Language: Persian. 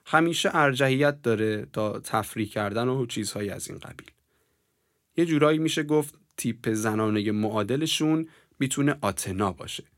همیشه ارجحیت داره تا تفریح کردن و چیزهای از این قبیل یه جورایی میشه گفت تیپ زنانه ی معادلشون میتونه آتنا باشه